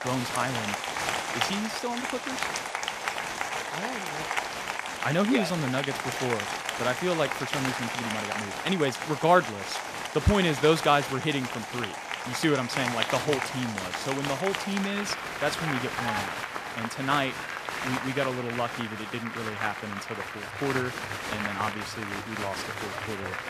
Bones Highland. Is he still on the Clippers? I don't know. I know he yeah, was on the Nuggets before, but I feel like for some reason I'm thinking he might have got moved. Anyways, regardless, the point is those guys were hitting from three. You see what I'm saying? Like the whole team was. So when the whole team is, that's when we get blown out. And tonight, we, we got a little lucky that it didn't really happen until the fourth quarter. And then obviously we, we lost the fourth quarter